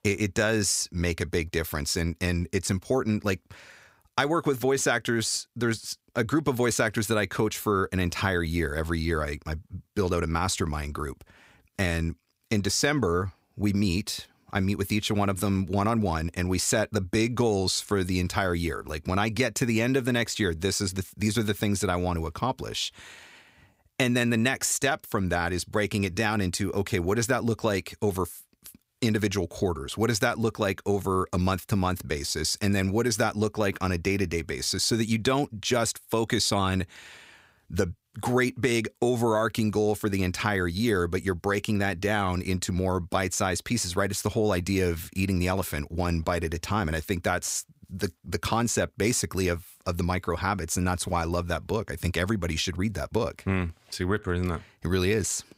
it, it does make a big difference, and and it's important. Like I work with voice actors. There's a group of voice actors that I coach for an entire year. Every year I, I build out a mastermind group. And in December we meet. I meet with each one of them one on one, and we set the big goals for the entire year. Like when I get to the end of the next year, this is the, these are the things that I want to accomplish. And then the next step from that is breaking it down into okay, what does that look like over f- individual quarters? What does that look like over a month to month basis? And then what does that look like on a day to day basis? So that you don't just focus on the Great big overarching goal for the entire year, but you're breaking that down into more bite-sized pieces, right? It's the whole idea of eating the elephant one bite at a time, and I think that's the the concept basically of of the micro habits, and that's why I love that book. I think everybody should read that book. Mm, See Ripper, isn't that? It? it really is.